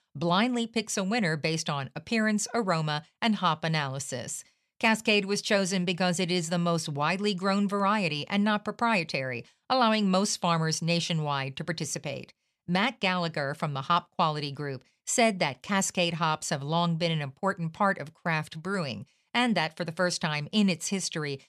blindly picks a winner based on appearance, aroma, and hop analysis. Cascade was chosen because it is the most widely grown variety and not proprietary, allowing most farmers nationwide to participate. Matt Gallagher from the Hop Quality Group said that Cascade hops have long been an important part of craft brewing, and that for the first time in its history,